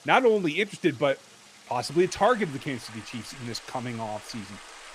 not only interested but possibly a target of the kansas city chiefs in this coming off season